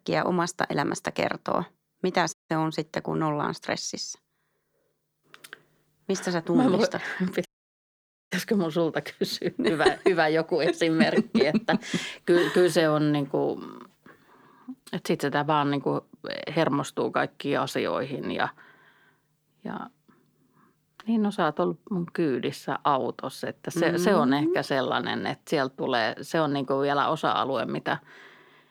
omasta elämästä kertoa, mitä se on sitten kun ollaan stressissä? Mistä sä tunnistat? Pitäisikö mun sulta kysyä? Hyvä, hyvä joku esimerkki. Kyllä kyl se on niinku, että sitten se vaan niinku hermostuu kaikkiin asioihin. Ja, ja niin osa on ollut mun kyydissä autossa. Että se, mm-hmm. se on ehkä sellainen, että siellä tulee, se on niinku vielä osa-alue, mitä,